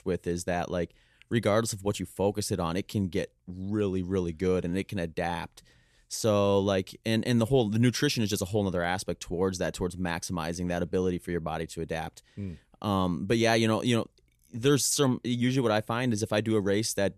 with is that like, regardless of what you focus it on, it can get really, really good and it can adapt. So like, and, and the whole, the nutrition is just a whole nother aspect towards that, towards maximizing that ability for your body to adapt. Mm. Um, but yeah, you know, you know, there's some. Usually, what I find is if I do a race that